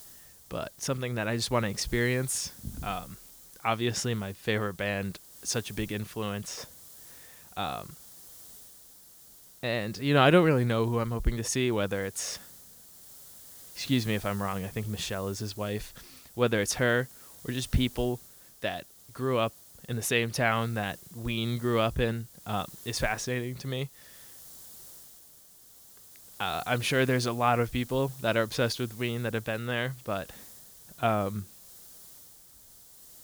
but something that I just want to experience. Um, obviously, my favorite band, such a big influence. Um, and, you know, I don't really know who I'm hoping to see, whether it's, excuse me if I'm wrong, I think Michelle is his wife, whether it's her or just people that grew up. In the same town that Ween grew up in um, is fascinating to me. Uh, I'm sure there's a lot of people that are obsessed with Ween that have been there, but um,